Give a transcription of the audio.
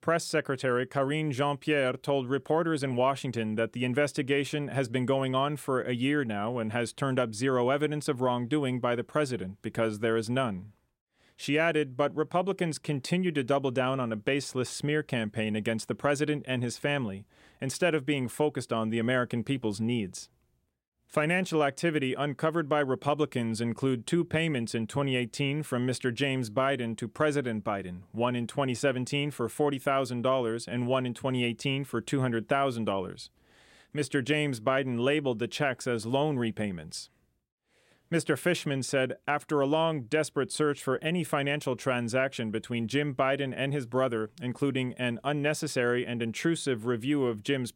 Press Secretary Karine Jean Pierre told reporters in Washington that the investigation has been going on for a year now and has turned up zero evidence of wrongdoing by the president because there is none. She added, but Republicans continue to double down on a baseless smear campaign against the president and his family instead of being focused on the American people's needs. Financial activity uncovered by Republicans include two payments in 2018 from Mr. James Biden to President Biden, one in 2017 for $40,000 and one in 2018 for $200,000. Mr. James Biden labeled the checks as loan repayments. Mr. Fishman said, after a long, desperate search for any financial transaction between Jim Biden and his brother, including an unnecessary and intrusive review of Jim's